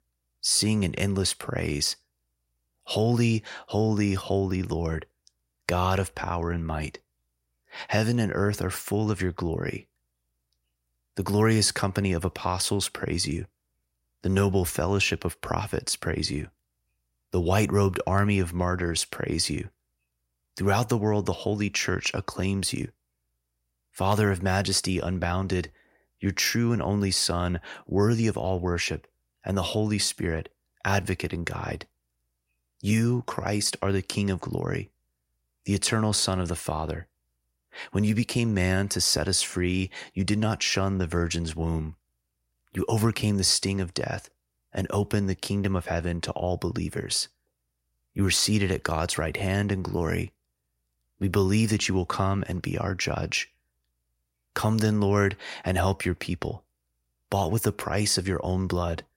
sing an endless praise. Holy, holy, holy Lord, God of power and might. Heaven and earth are full of your glory. The glorious company of apostles praise you. The noble fellowship of prophets praise you. The white robed army of martyrs praise you. Throughout the world, the Holy Church acclaims you. Father of majesty unbounded, your true and only Son, worthy of all worship, and the Holy Spirit, advocate and guide. You, Christ, are the King of glory, the eternal Son of the Father. When you became man to set us free, you did not shun the virgin's womb. You overcame the sting of death and opened the kingdom of heaven to all believers. You were seated at God's right hand in glory. We believe that you will come and be our judge. Come then, Lord, and help your people, bought with the price of your own blood,